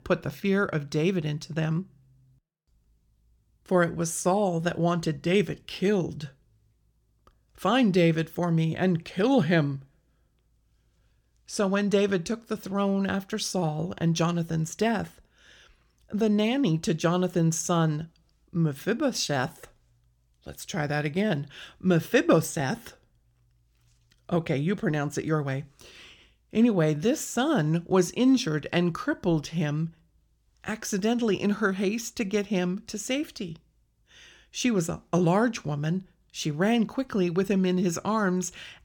put the fear of David into them. For it was Saul that wanted David killed. Find David for me and kill him. So when David took the throne after Saul and Jonathan's death, the nanny to Jonathan's son, Mephibosheth, let's try that again, Mephibosheth, okay, you pronounce it your way. Anyway this son was injured and crippled him accidentally in her haste to get him to safety she was a, a large woman she ran quickly with him in his arms